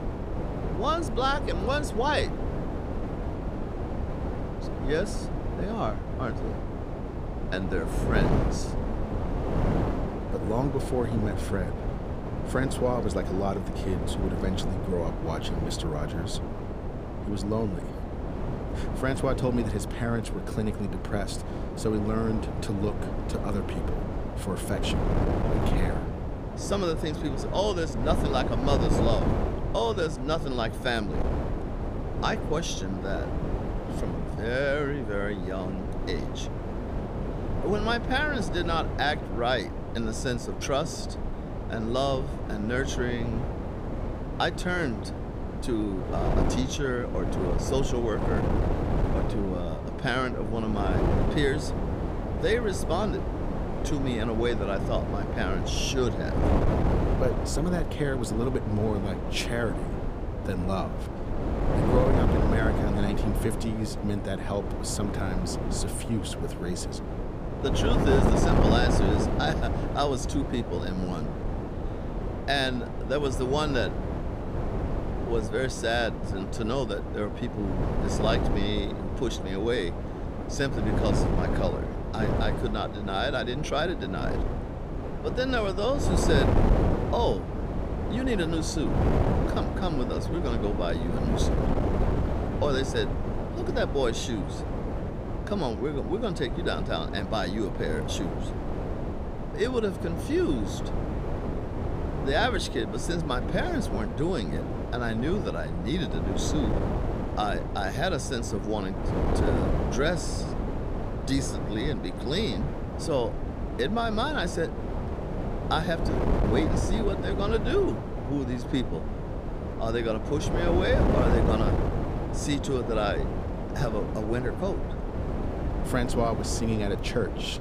one's black and one's white. say yes they are aren't they and they're friends but long before he met fred. Francois was like a lot of the kids who would eventually grow up watching Mr. Rogers. He was lonely. Francois told me that his parents were clinically depressed, so he learned to look to other people for affection and care. Some of the things people say oh, there's nothing like a mother's love. Oh, there's nothing like family. I questioned that from a very, very young age. When my parents did not act right in the sense of trust, and love and nurturing, I turned to uh, a teacher or to a social worker or to uh, a parent of one of my peers. They responded to me in a way that I thought my parents should have. But some of that care was a little bit more like charity than love. And growing up in America in the 1950s meant that help was sometimes suffused with racism. The truth is, the simple answer is, I, I was two people in one. And that was the one that was very sad to know that there were people who disliked me, who pushed me away, simply because of my color. I, I could not deny it. I didn't try to deny it. But then there were those who said, "Oh, you need a new suit. Come come with us. We're going to go buy you a new suit." Or they said, "Look at that boy's shoes. Come on. We're going, we're going to take you downtown and buy you a pair of shoes." It would have confused. The average kid, but since my parents weren't doing it and I knew that I needed a new suit, I, I had a sense of wanting t- to dress decently and be clean. So in my mind, I said, I have to wait and see what they're going to do. Who are these people? Are they going to push me away or are they going to see to it that I have a, a winter coat? Francois was singing at a church